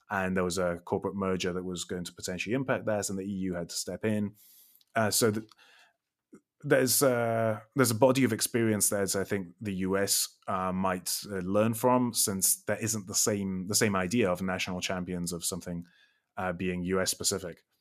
and there was a corporate merger that was going to potentially impact that, and the eu had to step in. Uh, so th- there's, uh, there's a body of experience there that i think the us uh, might uh, learn from, since there isn't the same, the same idea of national champions of something uh, being us-specific.